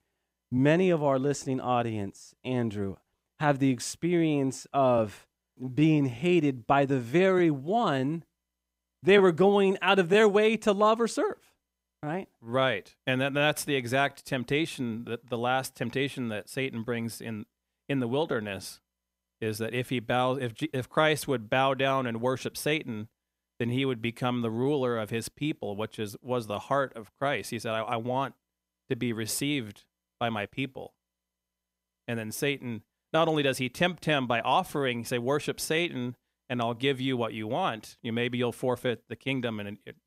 many of our listening audience, Andrew, have the experience of being hated by the very one they were going out of their way to love or serve right right and then that's the exact temptation that the last temptation that satan brings in in the wilderness is that if he bows if, if christ would bow down and worship satan then he would become the ruler of his people which is was the heart of christ he said i, I want to be received by my people and then satan not only does he tempt him by offering, say, worship Satan and I'll give you what you want. You know, maybe you'll forfeit the kingdom and you